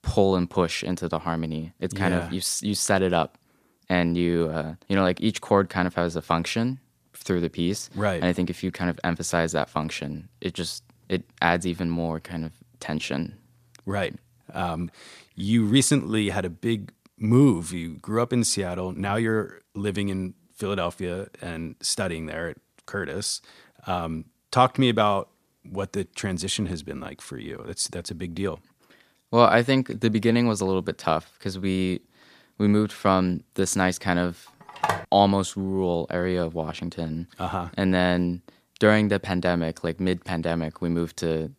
pull and push into the harmony. It's kind yeah. of you you set it up, and you uh, you know like each chord kind of has a function through the piece. Right. And I think if you kind of emphasize that function, it just it adds even more kind of tension. Right. Um, you recently had a big. Move, you grew up in Seattle. Now you're living in Philadelphia and studying there at Curtis. Um, talk to me about what the transition has been like for you. That's, that's a big deal. Well, I think the beginning was a little bit tough because we, we moved from this nice, kind of almost rural area of Washington. Uh-huh. And then during the pandemic, like mid-pandemic, we moved to